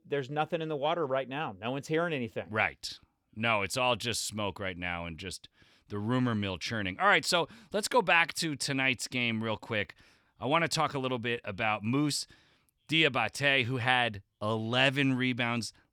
there's nothing in the water right now. No one's hearing anything." Right. No, it's all just smoke right now, and just. The rumor mill churning. All right, so let's go back to tonight's game real quick. I want to talk a little bit about Moose Diabate, who had eleven rebounds,